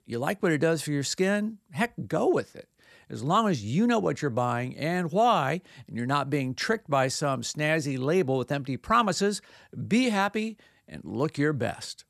you like what it does for your skin, heck go with it. As long as you know what you're buying and why, and you're not being tricked by some snazzy label with empty promises, be happy and look your best.